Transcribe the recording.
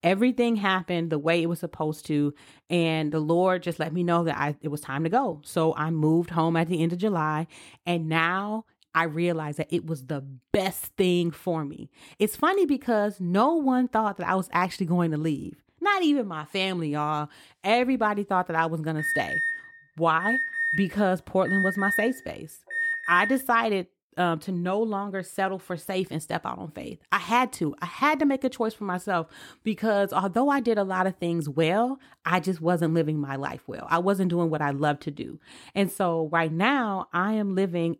Everything happened the way it was supposed to, and the Lord just let me know that I, it was time to go. So I moved home at the end of July, and now I realized that it was the best thing for me. It's funny because no one thought that I was actually going to leave, not even my family, y'all. Everybody thought that I was gonna stay. Why? Because Portland was my safe space. I decided um to no longer settle for safe and step out on faith. I had to. I had to make a choice for myself because although I did a lot of things well, I just wasn't living my life well. I wasn't doing what I love to do. And so right now I am living